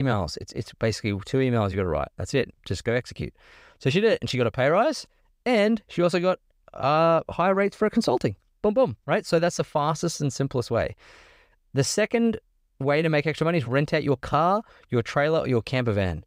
It's it's basically two emails you've got to write. That's it. Just go execute. So she did it and she got a pay rise. And she also got uh, higher rates for a consulting. Boom, boom, right? So that's the fastest and simplest way. The second way to make extra money is rent out your car, your trailer, or your camper van.